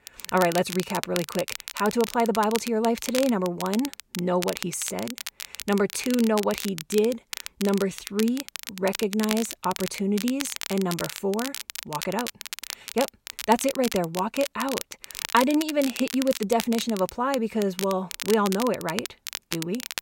All right, let's recap really quick. How to apply the Bible to your life today. Number one, know what He said. Number two, know what He did. Number three, recognize opportunities. And number four, walk it out. Yep. That's it right there. Walk it out. I didn't even hit you with the definition of apply because, well, we all know it, right? Do we?